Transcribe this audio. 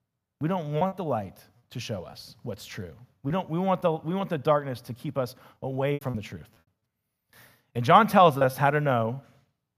we don't want the light to show us what's true we, don't, we, want the, we want the darkness to keep us away from the truth and john tells us how to know